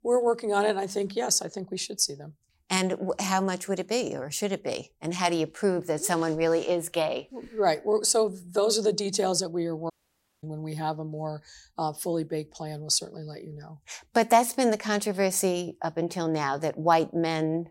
We're working on it. And I think, yes, I think we should see them. And w- how much would it be or should it be? And how do you prove that someone really is gay? Right. We're, so those are the details that we are working And when we have a more uh, fully-baked plan, we'll certainly let you know. But that's been the controversy up until now, that white men